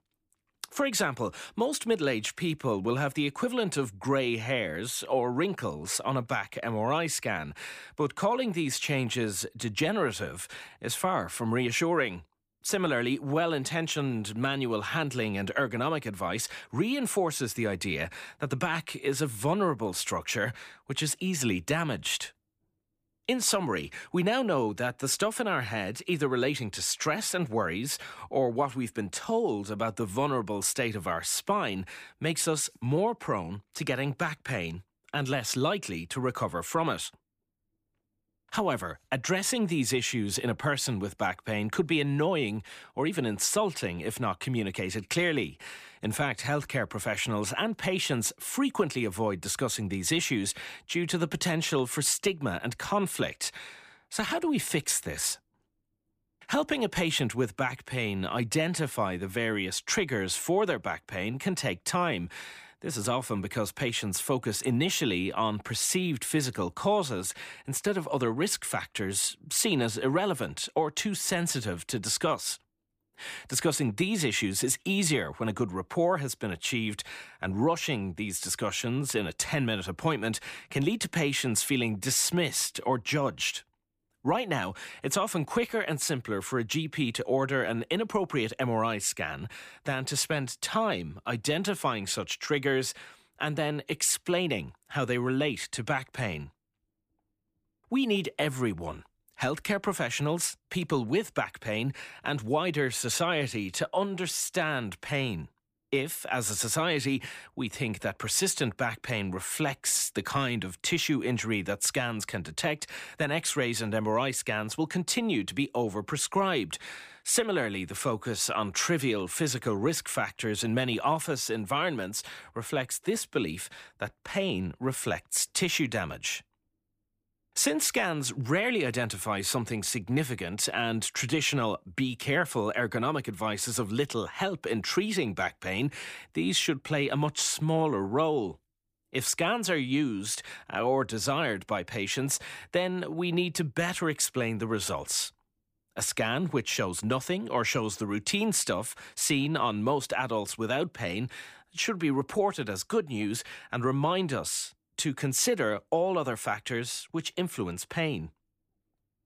For example, most middle-aged people will have the equivalent of grey hairs or wrinkles on a back MRI scan, but calling these changes degenerative is far from reassuring. Similarly, well-intentioned manual handling and ergonomic advice reinforces the idea that the back is a vulnerable structure which is easily damaged. In summary, we now know that the stuff in our head, either relating to stress and worries or what we've been told about the vulnerable state of our spine, makes us more prone to getting back pain and less likely to recover from it. However, addressing these issues in a person with back pain could be annoying or even insulting if not communicated clearly. In fact, healthcare professionals and patients frequently avoid discussing these issues due to the potential for stigma and conflict. So, how do we fix this? Helping a patient with back pain identify the various triggers for their back pain can take time. This is often because patients focus initially on perceived physical causes instead of other risk factors seen as irrelevant or too sensitive to discuss. Discussing these issues is easier when a good rapport has been achieved and rushing these discussions in a 10 minute appointment can lead to patients feeling dismissed or judged. Right now, it's often quicker and simpler for a GP to order an inappropriate MRI scan than to spend time identifying such triggers and then explaining how they relate to back pain. We need everyone healthcare professionals, people with back pain, and wider society to understand pain. If, as a society, we think that persistent back pain reflects the kind of tissue injury that scans can detect, then x-rays and MRI scans will continue to be overprescribed. Similarly, the focus on trivial physical risk factors in many office environments reflects this belief that pain reflects tissue damage. Since scans rarely identify something significant and traditional be careful ergonomic advice is of little help in treating back pain, these should play a much smaller role. If scans are used or desired by patients, then we need to better explain the results. A scan which shows nothing or shows the routine stuff seen on most adults without pain should be reported as good news and remind us. To consider all other factors which influence pain.